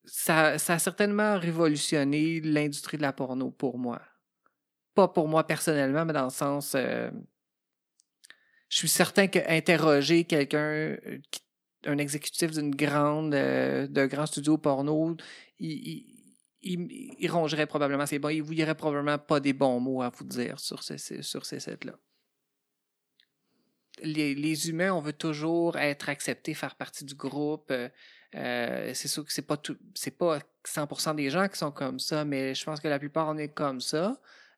ça, ça, a certainement révolutionné l'industrie de la porno pour moi. Pas pour moi personnellement, mais dans le sens, euh, je suis certain qu'interroger quelqu'un, un exécutif d'une grande, euh, d'un grand studio porno, il, il, il, il rongerait probablement. ses bon, il vous aurait probablement pas des bons mots à vous dire sur, ce, sur ces, sur ces sets-là. Les, les humains, on veut toujours être acceptés, faire partie du groupe. Euh, euh, c'est sûr que c'est pas tout, c'est pas 100% des gens qui sont comme ça mais je pense que la plupart on est comme ça euh,